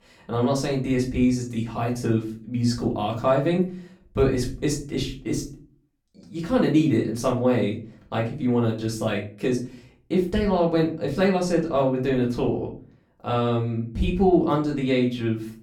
and I'm not saying DSPs is the height of musical archiving but it's it's it's, it's you kind of need it in some way like if you want to just like because if they went if they said oh we're doing a tour um, people under the age of